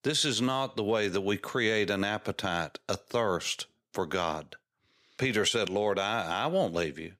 this is not the way that we create an appetite a thirst for god peter said lord i, I won't leave you